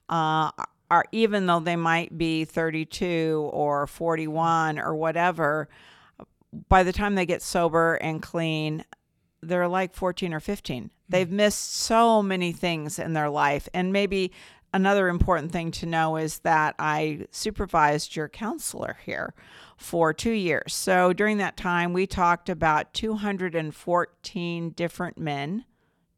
uh, are even though they might be 32 or 41 or whatever, by the time they get sober and clean they're like 14 or 15. They've missed so many things in their life. And maybe another important thing to know is that I supervised your counselor here for 2 years. So during that time, we talked about 214 different men,